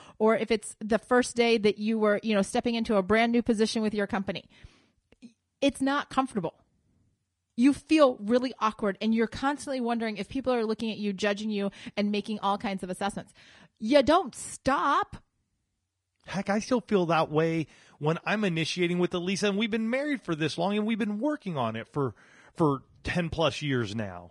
or if it's the first day that you were you know stepping into a brand new position with your company. It's not comfortable. You feel really awkward and you're constantly wondering if people are looking at you judging you and making all kinds of assessments. Yeah don't stop. Heck I still feel that way when I'm initiating with Elisa and we've been married for this long and we've been working on it for for 10 plus years now